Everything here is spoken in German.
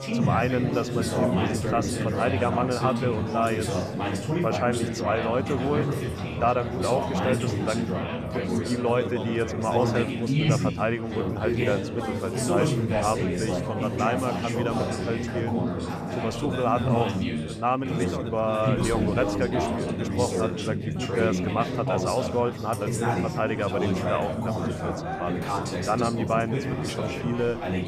Zum einen, dass man eben diesen krassen Verteidigermangel hatte und da jetzt wahrscheinlich zwei Leute holt. Da dann gut aufgestellt ist und dann rücken die Leute, die jetzt immer aushelfen mussten in der Verteidigung, rücken, halt wieder ins Mittelfeld. Das heißt, namentlich Konrad Leimer kann wieder Mittelfeld spielen. Thomas Tuchel hat auch namentlich über Leon Goretzka gesp- gesprochen, hat gesagt, wie gut der es gemacht hat, als er ausgeholfen hat als Innenverteidiger, aber den sieht er auch in der Mittelfeldzentrale. Und dann haben die beiden jetzt wirklich schon viele